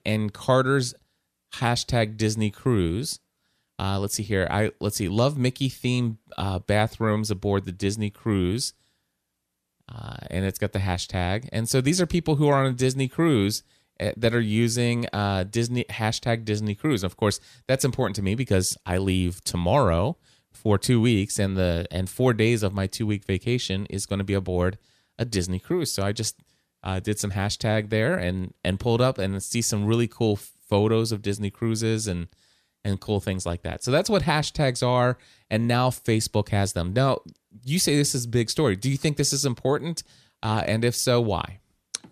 And Carter's hashtag Disney Cruise. Uh, let's see here. I let's see. Love Mickey theme uh, bathrooms aboard the Disney Cruise. Uh, and it's got the hashtag. And so these are people who are on a Disney Cruise that are using uh, Disney hashtag Disney Cruise. Of course, that's important to me because I leave tomorrow. For two weeks and the and four days of my two week vacation is going to be aboard a Disney cruise. So I just uh, did some hashtag there and and pulled up and see some really cool photos of Disney cruises and and cool things like that. So that's what hashtags are. And now Facebook has them. Now you say this is a big story. Do you think this is important? Uh, and if so, why?